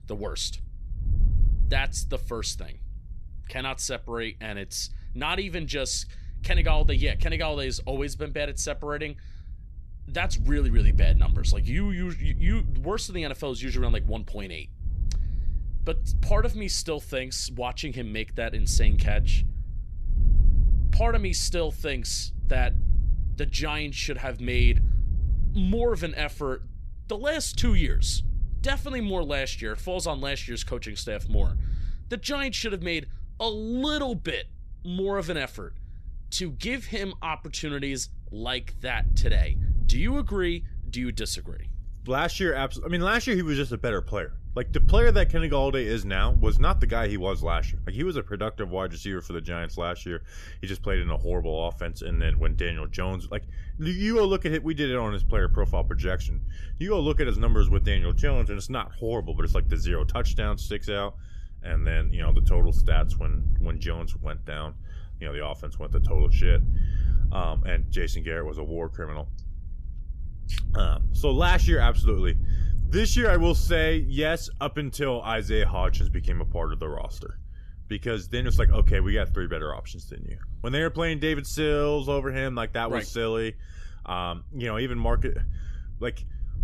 the worst. That's the first thing. Cannot separate, and it's not even just Kenny Galladay. Yeah, Kenny Galladay has always been bad at separating. That's really, really bad numbers. Like you, you, you. you worst of the NFL is usually around like 1.8. But part of me still thinks watching him make that insane catch. Part of me still thinks that. The Giants should have made more of an effort the last two years, definitely more last year. It falls on last year's coaching staff more. The Giants should have made a little bit more of an effort to give him opportunities like that today. Do you agree? Do you disagree? Last year, absolutely. I mean, last year, he was just a better player. Like, the player that Kenny Galladay is now was not the guy he was last year. Like, he was a productive wide receiver for the Giants last year. He just played in a horrible offense. And then when Daniel Jones... Like, you go look at it. We did it on his player profile projection. You go look at his numbers with Daniel Jones, and it's not horrible. But it's like the zero touchdown sticks out. And then, you know, the total stats when when Jones went down. You know, the offense went the to total shit. Um, and Jason Garrett was a war criminal. Um, so, last year, absolutely... This year, I will say yes up until Isaiah Hodgins became a part of the roster, because then it's like, okay, we got three better options than you. When they were playing David Sills over him, like that was right. silly. Um, you know, even Mark, like